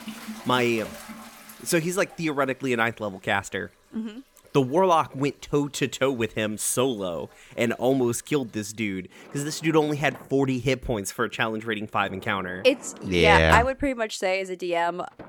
my, so he's like theoretically a ninth level caster. Mm-hmm. The warlock went toe to toe with him solo and almost killed this dude because this dude only had 40 hit points for a challenge rating five encounter. It's, yeah. yeah. I would pretty much say as a DM,